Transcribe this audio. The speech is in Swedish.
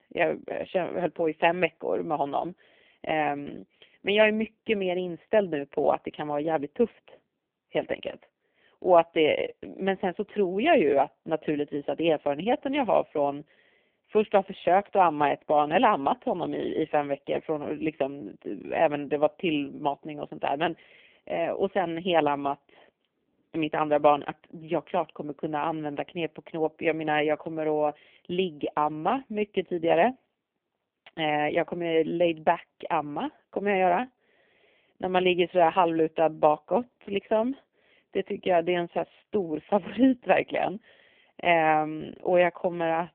jag höll på i fem veckor med honom. Men jag är mycket mer inställd nu på att det kan vara jävligt tufft, helt enkelt. Och att det, men sen så tror jag ju att naturligtvis att erfarenheten jag har från Först har försökt att amma ett barn, eller ammat honom i, i fem veckor, från liksom, tillmatning och sånt där. Men, eh, och sen helammat mitt andra barn. Att jag klart kommer kunna använda knep och knåp. Jag menar, jag kommer att ligga amma mycket tidigare. Eh, jag kommer ju laid back-amma, kommer jag göra. När man ligger sådär halvlutad bakåt liksom. Det tycker jag, det är en så här stor favorit verkligen. Eh, och jag kommer